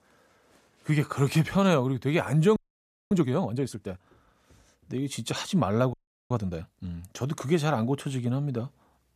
그게 그렇게 편해요. 그리고 되게 안정적이에요. 앉아있을 때. 내게 진짜 하지 말라고 하던데. 음, 저도 그게 잘안 고쳐지긴 합니다.